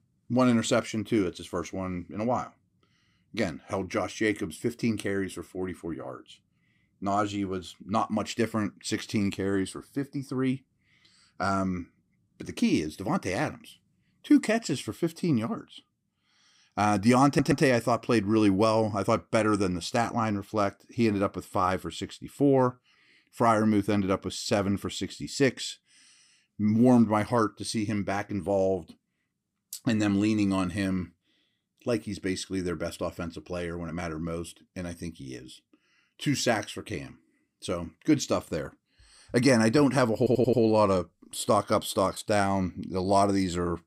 one interception, too. It's his first one in a while. Again, held Josh Jacobs, 15 carries for 44 yards. Najee was not much different, 16 carries for 53. Um, but the key is Devontae Adams, two catches for 15 yards. Uh, Deontay, I thought, played really well. I thought, better than the stat line reflect. He ended up with five for 64. Fryermouth ended up with 7 for 66. Warmed my heart to see him back involved and them leaning on him like he's basically their best offensive player when it mattered most and I think he is. 2 sacks for Cam. So, good stuff there. Again, I don't have a whole lot of stock up stocks down. A lot of these are